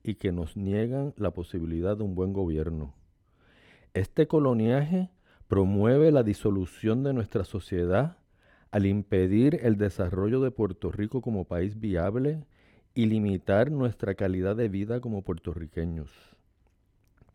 y que nos niegan la posibilidad de un buen gobierno. Este coloniaje promueve la disolución de nuestra sociedad al impedir el desarrollo de Puerto Rico como país viable y limitar nuestra calidad de vida como puertorriqueños.